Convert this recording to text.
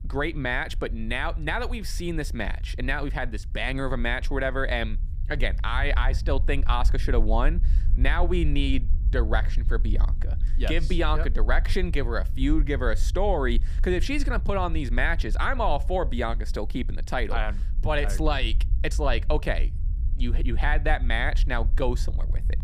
great match but now now that we've seen this match and now that we've had this banger of a match or whatever and again i i still think Oscar should have won now we need direction for bianca yes. give bianca yep. direction give her a feud give her a story cuz if she's going to put on these matches i'm all for bianca still keeping the title um, but I it's agree. like it's like okay, you you had that match. Now go somewhere with it.